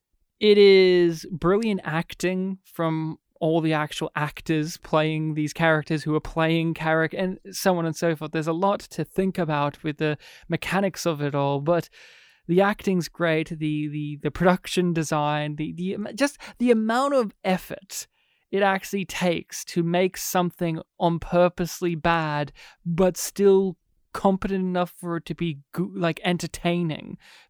it is brilliant acting from all the actual actors playing these characters who are playing character and so on and so forth there's a lot to think about with the mechanics of it all but the acting's great. The, the, the production design, the the just the amount of effort it actually takes to make something on purposely bad but still competent enough for it to be go- like entertaining.